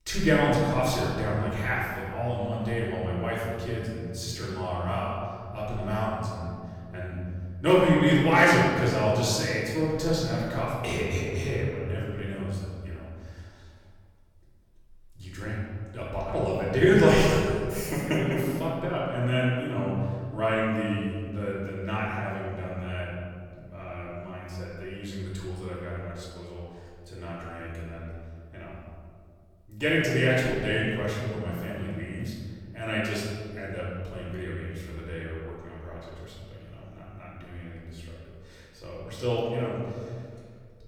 2 gallons of cough syrup down like half of it all in one day while my wife and kids and sister-in-law are out up in the mountains and, and nobody will be the wiser because i'll just say it's robotes and have a cough when everybody knows that you know you drank a bottle of it dude like you're, you're fucked up and then you know riding the the, the not having done that uh, mindset the using the tools that i've got at my disposal to not drink and then you know getting to the actual day in question where my family leaves and i just end up playing video games for the day or working on projects or something you know not not doing anything destructive so we're still you know